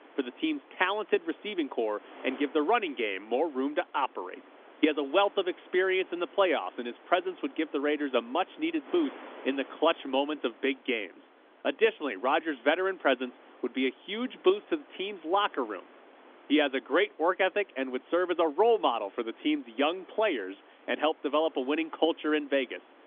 For the team's talented receiving core and give the running game more room to operate. He has a wealth of experience in the playoffs, and his presence would give the Raiders a much-needed boost in the clutch moments of big games. Additionally, Rogers' veteran presence would be a huge boost to the team's locker room. He has a great work ethic and would serve as a role model for the team's young players and help develop a winning culture in Vegas.